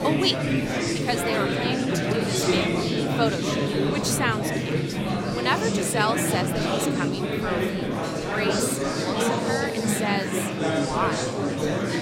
a week because they are planning to do this family photo shoot, which sounds cute. Whenever Giselle says that he's coming for a week, Grace looks at her and says, Why?